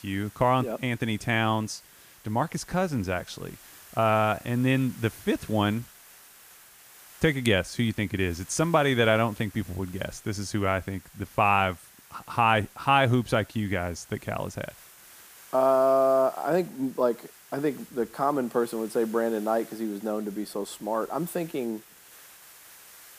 Carl yep. Anthony Towns, DeMarcus Cousins, actually, uh, and then the fifth one. Take a guess who you think it is. It's somebody that I don't think people would guess. This is who I think the five high high hoops IQ guys that Cal has had. Uh I think like I think the common person would say Brandon Knight cuz he was known to be so smart. I'm thinking